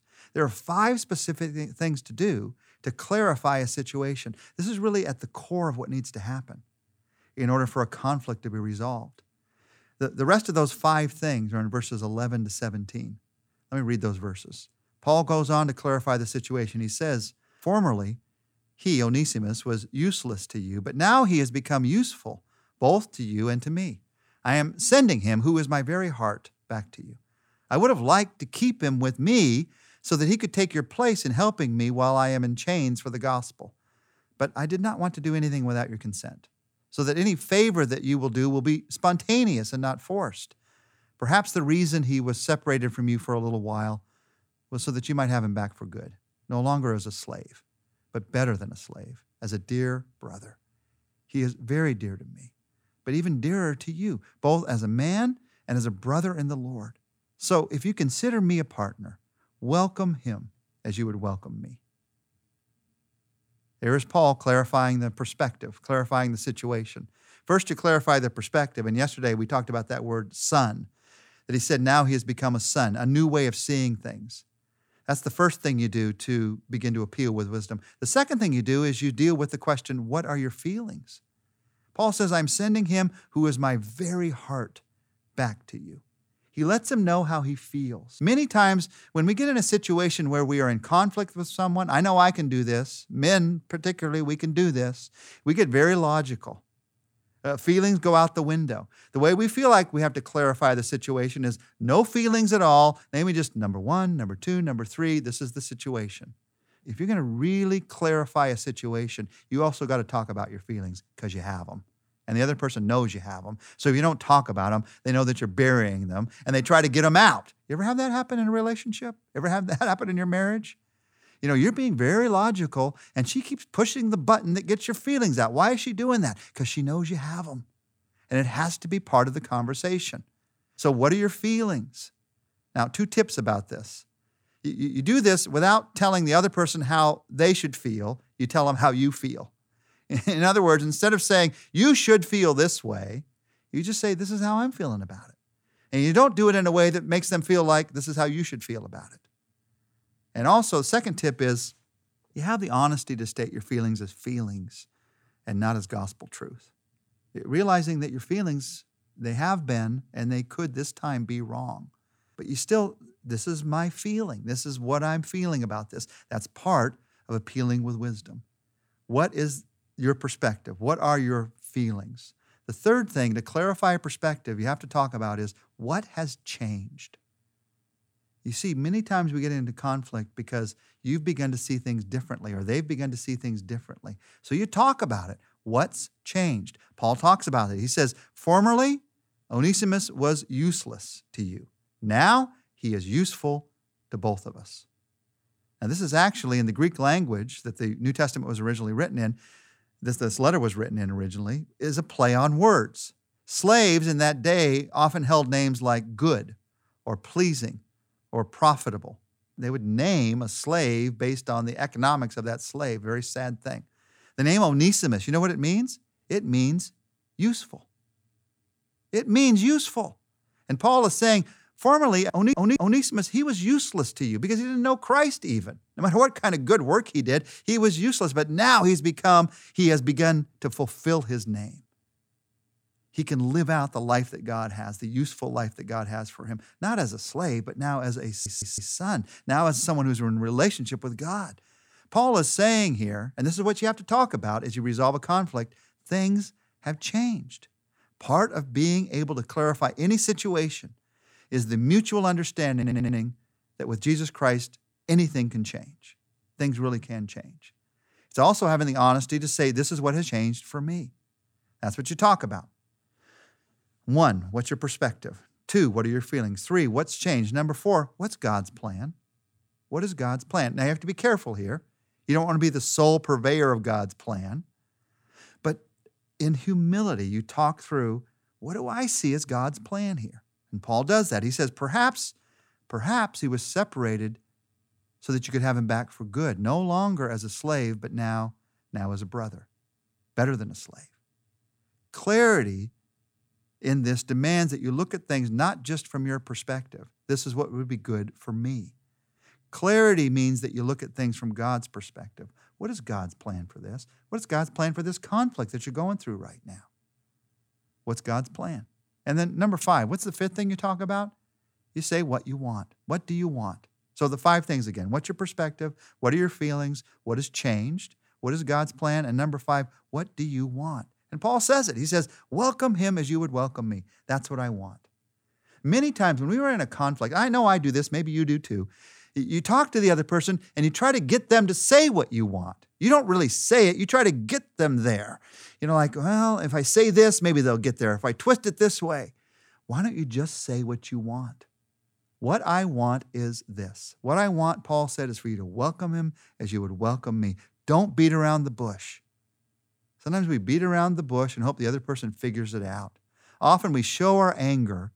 There are five specific th- things to do to clarify a situation. This is really at the core of what needs to happen in order for a conflict to be resolved. The, the rest of those five things are in verses 11 to 17. Let me read those verses. Paul goes on to clarify the situation. He says, Formerly, he, Onesimus, was useless to you, but now he has become useful, both to you and to me. I am sending him, who is my very heart, back to you. I would have liked to keep him with me so that he could take your place in helping me while I am in chains for the gospel. But I did not want to do anything without your consent, so that any favor that you will do will be spontaneous and not forced. Perhaps the reason he was separated from you for a little while. Well, so that you might have him back for good, no longer as a slave, but better than a slave, as a dear brother. He is very dear to me, but even dearer to you, both as a man and as a brother in the Lord. So if you consider me a partner, welcome him as you would welcome me. Here is Paul clarifying the perspective, clarifying the situation. First, to clarify the perspective, and yesterday we talked about that word son, that he said now he has become a son, a new way of seeing things. That's the first thing you do to begin to appeal with wisdom. The second thing you do is you deal with the question what are your feelings? Paul says, I'm sending him who is my very heart back to you. He lets him know how he feels. Many times when we get in a situation where we are in conflict with someone, I know I can do this, men particularly, we can do this. We get very logical. Uh, feelings go out the window. The way we feel like we have to clarify the situation is no feelings at all. Maybe just number one, number two, number three. This is the situation. If you're going to really clarify a situation, you also got to talk about your feelings because you have them. And the other person knows you have them. So if you don't talk about them, they know that you're burying them and they try to get them out. You ever have that happen in a relationship? Ever have that happen in your marriage? You know, you're being very logical, and she keeps pushing the button that gets your feelings out. Why is she doing that? Because she knows you have them. And it has to be part of the conversation. So, what are your feelings? Now, two tips about this. You, you do this without telling the other person how they should feel, you tell them how you feel. In other words, instead of saying, you should feel this way, you just say, this is how I'm feeling about it. And you don't do it in a way that makes them feel like this is how you should feel about it and also second tip is you have the honesty to state your feelings as feelings and not as gospel truth realizing that your feelings they have been and they could this time be wrong but you still this is my feeling this is what i'm feeling about this that's part of appealing with wisdom what is your perspective what are your feelings the third thing to clarify a perspective you have to talk about is what has changed you see, many times we get into conflict because you've begun to see things differently or they've begun to see things differently. So you talk about it. What's changed? Paul talks about it. He says, Formerly, Onesimus was useless to you. Now, he is useful to both of us. And this is actually in the Greek language that the New Testament was originally written in, this, this letter was written in originally, is a play on words. Slaves in that day often held names like good or pleasing or profitable. They would name a slave based on the economics of that slave, very sad thing. The name Onesimus, you know what it means? It means useful. It means useful. And Paul is saying, formerly Onesimus, he was useless to you because he didn't know Christ even. No matter what kind of good work he did, he was useless, but now he's become, he has begun to fulfill his name. He can live out the life that God has, the useful life that God has for him, not as a slave, but now as a son, now as someone who's in relationship with God. Paul is saying here, and this is what you have to talk about as you resolve a conflict things have changed. Part of being able to clarify any situation is the mutual understanding that with Jesus Christ, anything can change. Things really can change. It's also having the honesty to say, this is what has changed for me. That's what you talk about. 1 what's your perspective? 2 what are your feelings? 3 what's changed? Number 4, what's God's plan? What is God's plan? Now you have to be careful here. You don't want to be the sole purveyor of God's plan. But in humility, you talk through, what do I see as God's plan here? And Paul does that. He says, "Perhaps perhaps he was separated so that you could have him back for good, no longer as a slave, but now now as a brother, better than a slave." Clarity in this demands that you look at things not just from your perspective this is what would be good for me clarity means that you look at things from god's perspective what is god's plan for this what is god's plan for this conflict that you're going through right now what's god's plan and then number 5 what's the fifth thing you talk about you say what you want what do you want so the five things again what's your perspective what are your feelings what has changed what is god's plan and number 5 what do you want and Paul says it. He says, Welcome him as you would welcome me. That's what I want. Many times when we were in a conflict, I know I do this, maybe you do too. You talk to the other person and you try to get them to say what you want. You don't really say it, you try to get them there. You know, like, well, if I say this, maybe they'll get there. If I twist it this way, why don't you just say what you want? What I want is this. What I want, Paul said, is for you to welcome him as you would welcome me. Don't beat around the bush. Sometimes we beat around the bush and hope the other person figures it out. Often we show our anger